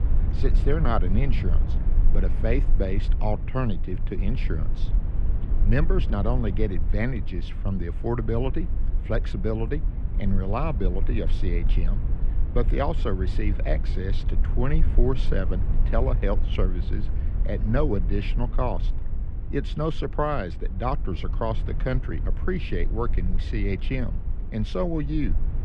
Since they're not an insurance, but a faith based alternative to insurance. Members not only get advantages from the affordability, flexibility, and reliability of CHM, but they also receive access to 24 7 telehealth services at no additional cost. It's no surprise that doctors across the country appreciate working with CHM, and so will you.